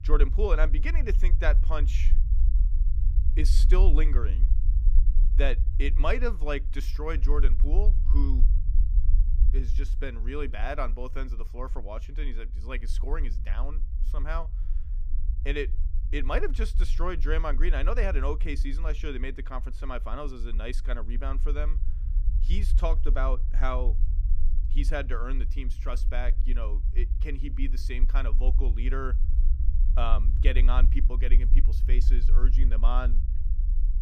Jordan Poole. And I'm beginning to think that punch is still lingering that it might have like destroyed Jordan Poole who has just been really bad on both ends of the floor for Washington he's like, he's like his scoring is down somehow and it it might have just destroyed Draymond Green. I know they had an okay season last year they made the conference semifinals as a nice kind of rebound for them. He's talked about how he's had to earn the team's trust back, you know, it, can he be the same kind of vocal leader um, getting on people, getting in people's faces, urging them on